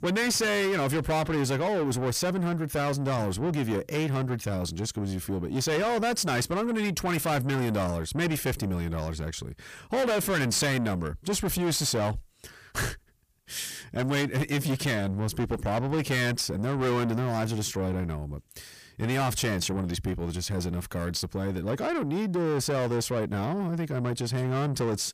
When they say, you know, if your property is like, oh, it was worth seven hundred thousand dollars, we'll give you eight hundred thousand, just because you feel. it. you say, oh, that's nice, but I'm going to need twenty five million dollars, maybe fifty million dollars, actually. Hold out for an insane number. Just refuse to sell. And wait, if you can. Most people probably can't, and they're ruined and their lives are destroyed, I know. But in the off chance, you're one of these people that just has enough cards to play that, like, I don't need to sell this right now. I think I might just hang on until it's